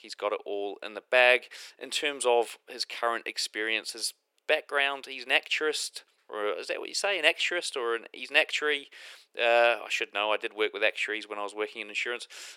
he's got it all in the bag in terms of his current experience, his background, he's an actorist. Or is that what you say? An actuarist, or an, he's an actuary. Uh, I should know. I did work with actuaries when I was working in insurance.